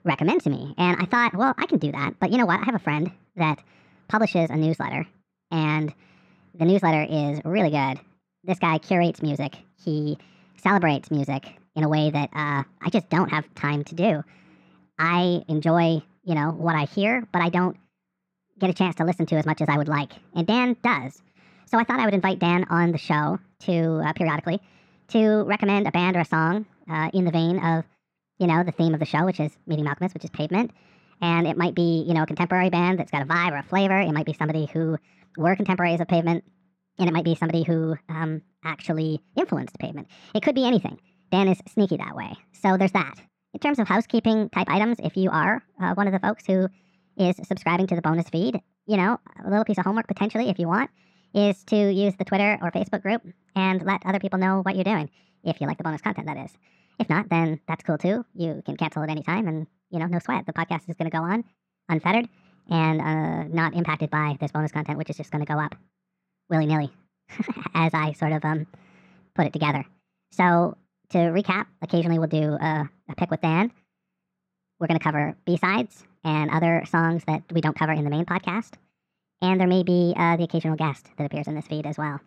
recommend to me and i thought well i can do that but you know what i have a friend that publishes a newsletter and the newsletter is really good this guy curates music he celebrates music in a way that uh, i just don't have time to do i enjoy you know what i hear but i don't get a chance to listen to as much as i would like and dan does so i thought i would invite dan on the show to uh, periodically to recommend a band or a song uh, in the vein of you know the theme of the show which is meeting malcolm which is pavement and it might be you know a contemporary band that's got a vibe or a flavor it might be somebody who were contemporaries of pavement and it might be somebody who um, actually influenced pavement. It could be anything. Dan is sneaky that way. So there's that. In terms of housekeeping type items, if you are uh, one of the folks who is subscribing to the bonus feed, you know, a little piece of homework potentially, if you want, is to use the Twitter or Facebook group and let other people know what you're doing. If you like the bonus content, that is. If not, then that's cool too. You can cancel at any time, and you know, no sweat. The podcast is going to go on unfettered and uh, not impacted by this bonus content, which is just going to go up willy nilly as I sort of um, put it together. So, to recap, occasionally we'll do a, a pick with Dan. We're going to cover B sides and other songs that we don't cover in the main podcast. And there may be uh, the occasional guest that appears in this feed as well.